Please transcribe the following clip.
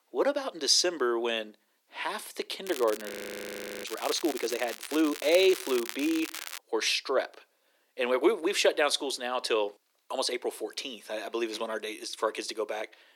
what about in december when half the kindergartners were out of school because they had flu a flu b or strep and we've, we've shut down schools now till almost April 14th, I believe is when our date is for our kids to go back.